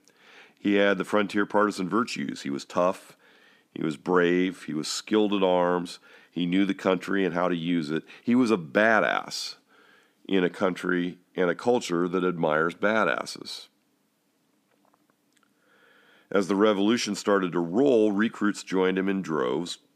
He had the frontier partisan virtues. He was tough, he was brave, he was skilled at arms, he knew the country and how to use it. He was a badass in a country and a culture that admires badasses. As the revolution started to roll, recruits joined him in droves,